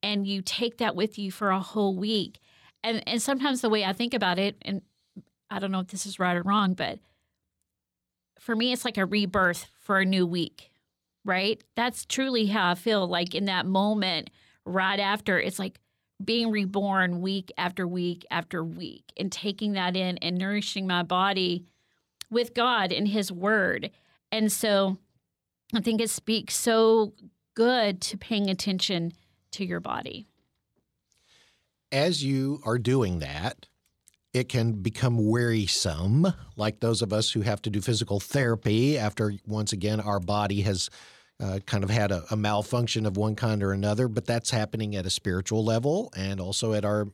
and you take that with you for a whole week. And, and sometimes the way I think about it, and I don't know if this is right or wrong, but for me, it's like a rebirth for a new week, right? That's truly how I feel like in that moment, right after it's like being reborn week after week after week and taking that in and nourishing my body with god and his word and so i think it speaks so good to paying attention to your body as you are doing that it can become wearisome like those of us who have to do physical therapy after once again our body has uh, kind of had a, a malfunction of one kind or another but that's happening at a spiritual level and also at our